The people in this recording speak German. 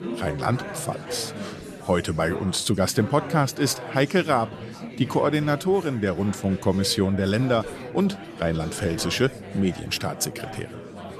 Rheinland-Pfalz. Heute bei uns zu Gast im Podcast ist Heike Raab, die Koordinatorin der Rundfunkkommission der Länder und rheinland-pfälzische Medienstaatssekretärin.